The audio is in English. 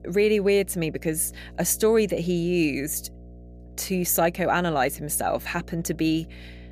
really weird to me because a story that he used to psychoanalyse himself happened to be